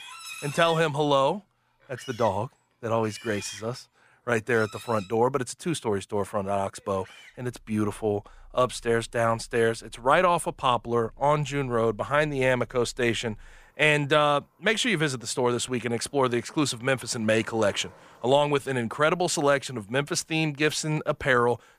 and tell him hello. That's the dog that always graces us right there at the front door. But it's a two story storefront at Oxbow and it's beautiful upstairs, downstairs. It's right off of Poplar on June Road behind the Amaco Station. And uh, make sure you visit the store this week and explore the exclusive Memphis and May collection, along with an incredible selection of Memphis-themed gifts and apparel